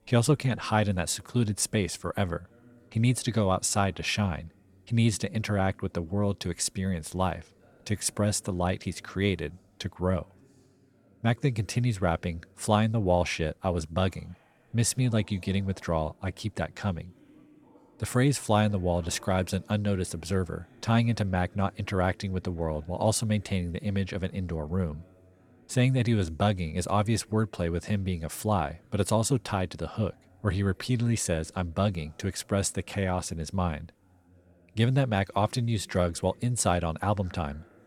he also can't hide in that secluded space forever. He needs to go outside to shine. He needs to interact with the world to experience life, to express the light he's created, to grow. Mac then continues rapping, Fly in the Wall shit, I was bugging. Miss me like you getting withdrawal, I keep that coming. The phrase fly on the wall describes an unnoticed observer, tying into Mac not interacting with the world while also maintaining the image of an indoor room. Saying that he was bugging is obvious wordplay with him being a fly, but it's also tied to the hook, where he repeatedly says I'm bugging to express the chaos in his mind. Given that Mac often used drugs while inside on album time,